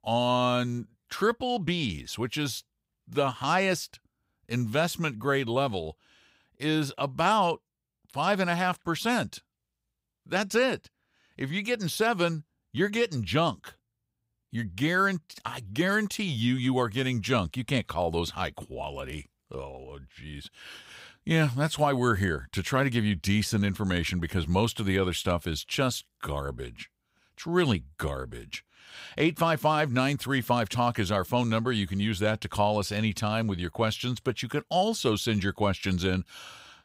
on triple B's, which is the highest investment grade level is about five and a half percent. that's it. If you're getting seven, you're getting junk. You're guarant- I guarantee you you are getting junk. You can't call those high quality. Oh geez. Yeah, that's why we're here to try to give you decent information because most of the other stuff is just garbage. It's really garbage. 855-935-TALK is our phone number. You can use that to call us anytime with your questions, but you can also send your questions in.